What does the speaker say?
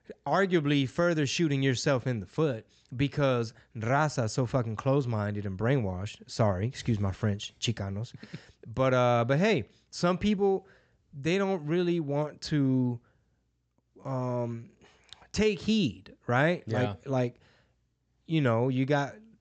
arguably further shooting yourself in the foot because raza is so fucking close-minded and brainwashed sorry excuse my french chicanos but uh but hey some people they don't really want to um, take heed right yeah. like like you know you got